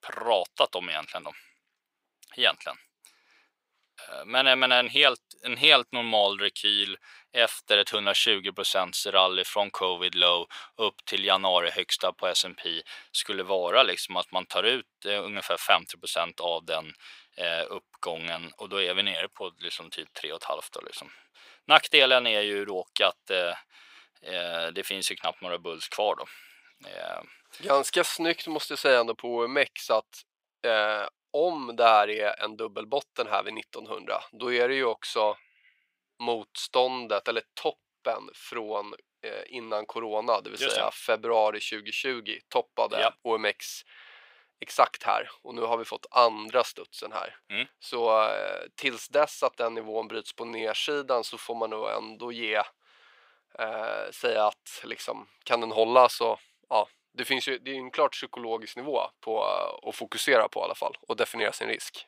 pratat om egentligen. egentligen. Men en helt, en helt normal rekyl efter ett 120 procents rally från covid-low upp till januari högsta på S&P skulle vara liksom att man tar ut ungefär 50 procent av den uppgången. Och då är vi nere på liksom typ 3,5. Då liksom. Nackdelen är ju då att det finns ju knappt några bulls kvar. Då. Ganska snyggt måste jag säga ändå på OMX att eh, om det här är en dubbelbotten här vid 1900, då är det ju också motståndet eller toppen från eh, innan corona, det vill Just säga that. februari 2020, toppade yep. OMX exakt här. Och nu har vi fått andra studsen här. Mm. Så eh, tills dess att den nivån bryts på nedsidan så får man nog ändå ge eh, säga att liksom, kan den hålla så... ja. Ah, det, finns ju, det är ju en klart psykologisk nivå på att fokusera på i alla fall, och definiera sin risk,